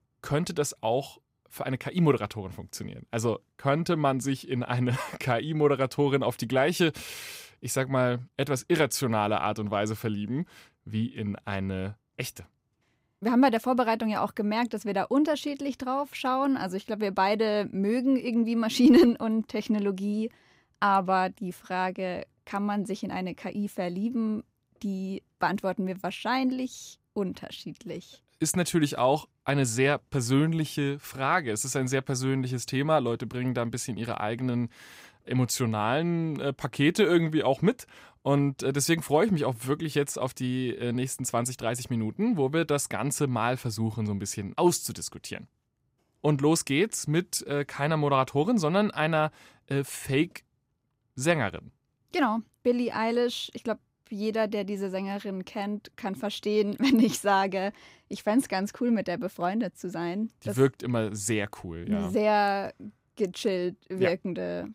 könnte das auch für eine KI-Moderatorin funktionieren? Also könnte man sich in eine KI-Moderatorin auf die gleiche, ich sag mal, etwas irrationale Art und Weise verlieben, wie in eine echte? Wir haben bei der Vorbereitung ja auch gemerkt, dass wir da unterschiedlich drauf schauen. Also ich glaube, wir beide mögen irgendwie Maschinen und Technologie. Aber die Frage, kann man sich in eine KI verlieben, die beantworten wir wahrscheinlich unterschiedlich. Ist natürlich auch. Eine sehr persönliche Frage. Es ist ein sehr persönliches Thema. Leute bringen da ein bisschen ihre eigenen emotionalen äh, Pakete irgendwie auch mit. Und äh, deswegen freue ich mich auch wirklich jetzt auf die äh, nächsten 20, 30 Minuten, wo wir das Ganze mal versuchen, so ein bisschen auszudiskutieren. Und los geht's mit äh, keiner Moderatorin, sondern einer äh, Fake-Sängerin. Genau, Billie Eilish. Ich glaube, jeder, der diese Sängerin kennt, kann verstehen, wenn ich sage, ich fände es ganz cool, mit der befreundet zu sein. Die das wirkt immer sehr cool, ja. Sehr gechillt wirkende